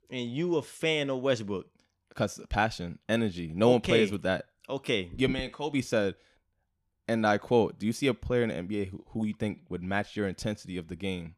and you a fan of Westbrook? Cause passion, energy, no okay. one plays with that. Okay, your man Kobe said, and I quote: "Do you see a player in the NBA who, who you think would match your intensity of the game?